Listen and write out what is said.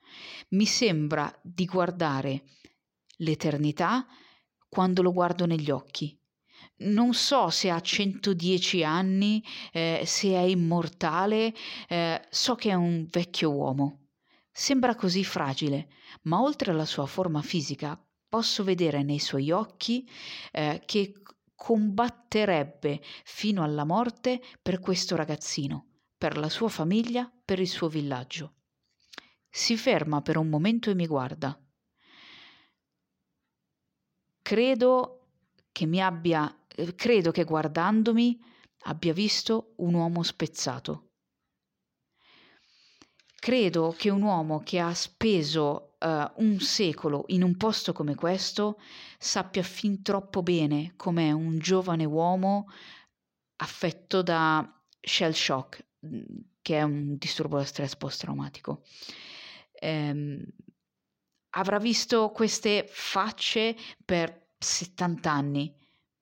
Mi sembra di guardare l'eternità quando lo guardo negli occhi. Non so se ha 110 anni, eh, se è immortale. Eh, so che è un vecchio uomo. Sembra così fragile, ma oltre alla sua forma fisica, posso vedere nei suoi occhi eh, che combatterebbe fino alla morte per questo ragazzino per la sua famiglia, per il suo villaggio. Si ferma per un momento e mi guarda. Credo che, mi abbia, credo che guardandomi abbia visto un uomo spezzato. Credo che un uomo che ha speso uh, un secolo in un posto come questo sappia fin troppo bene com'è un giovane uomo affetto da shell shock. Che è un disturbo da stress post-traumatico. Eh, avrà visto queste facce per 70 anni,